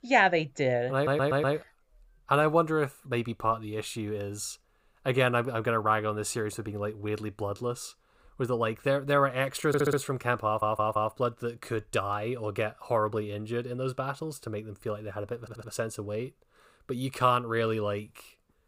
yeah, they did. And I, and I wonder if maybe part of the issue is again, I'm, I'm going to rag on this series for being like weirdly bloodless. Was it like there? There were extras from Camp Half Blood that could die or get horribly injured in those battles to make them feel like they had a bit of a sense of weight. But you can't really like,